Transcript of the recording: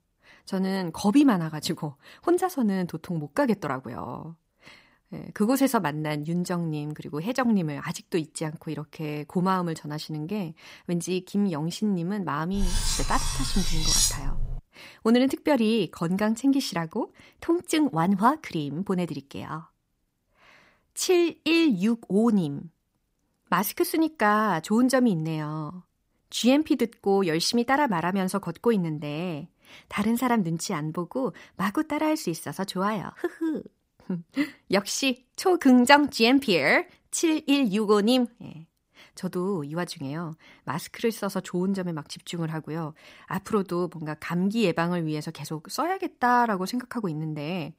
저는 겁이 많아가지고 혼자서는 도통 못 가겠더라고요. 그곳에서 만난 윤정님 그리고 혜정님을 아직도 잊지 않고 이렇게 고마움을 전하시는 게 왠지 김영신님은 마음이 진짜 따뜻하신 분인 것 같아요 오늘은 특별히 건강 챙기시라고 통증 완화 크림 보내드릴게요 7165님 마스크 쓰니까 좋은 점이 있네요 GMP 듣고 열심히 따라 말하면서 걷고 있는데 다른 사람 눈치 안 보고 마구 따라 할수 있어서 좋아요 흐흐 역시, 초긍정 GMPL 7165님. 예, 저도 이 와중에요. 마스크를 써서 좋은 점에 막 집중을 하고요. 앞으로도 뭔가 감기 예방을 위해서 계속 써야겠다라고 생각하고 있는데,